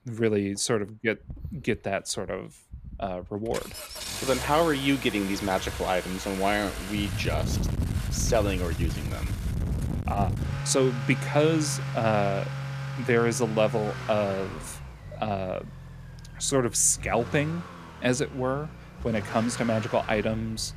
really sort of get get that sort of uh reward well then how are you getting these magical items, and why aren't we just selling or using them uh so because uh there is a level of uh, sort of scalping, as it were, when it comes to magical items.